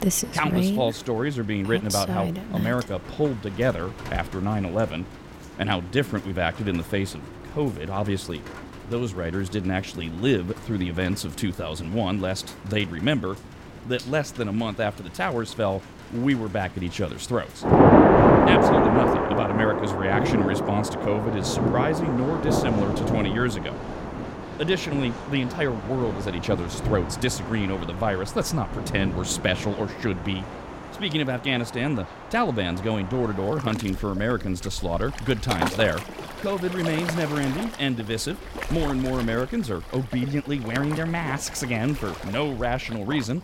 Countless false stories are being written about how America pulled together after 9 11 and how different we've acted in the face of COVID. Obviously, those writers didn't actually live through the events of 2001, lest they'd remember that less than a month after the towers fell, we were back at each other's throats. Absolutely nothing about America's reaction and response to COVID is surprising nor dissimilar to 20 years ago. Additionally, the entire world is at each other's throats disagreeing over the virus. Let's not pretend we're special or should be. Speaking of Afghanistan, the Taliban's going door to door hunting for Americans to slaughter. Good times there. COVID remains never ending and divisive. More and more Americans are obediently wearing their masks again for no rational reason,